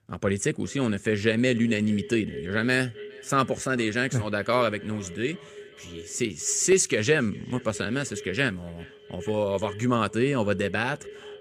en politique aussi, on ne fait jamais l'unanimité. Là. Il n'y a jamais 100 des gens qui sont d'accord avec nos idées. Puis c'est, c'est ce que j'aime. Moi, personnellement, c'est ce que j'aime. On, on, va, on va argumenter, on va débattre.